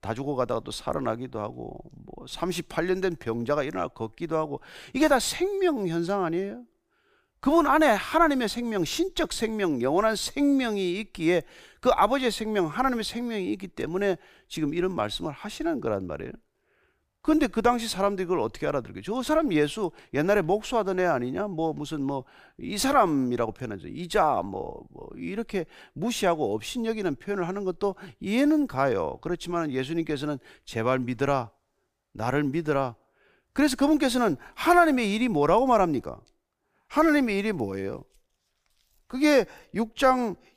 다 죽어가다가 또 살아나기도 하고, 뭐 38년 된 병자가 일어나 걷기도 하고, 이게 다 생명 현상 아니에요? 그분 안에 하나님의 생명, 신적 생명, 영원한 생명이 있기에, 그 아버지의 생명, 하나님의 생명이 있기 때문에 지금 이런 말씀을 하시는 거란 말이에요. 근데 그 당시 사람들 이걸 그 어떻게 알아들게? 저 사람 예수 옛날에 목수하던 애 아니냐? 뭐 무슨 뭐이 사람이라고 표현하죠. 이자 뭐, 뭐 이렇게 무시하고 없인 여기는 표현을 하는 것도 이해는 가요. 그렇지만 예수님께서는 제발 믿으라. 나를 믿으라. 그래서 그분께서는 하나님의 일이 뭐라고 말합니까? 하나님의 일이 뭐예요? 그게 6장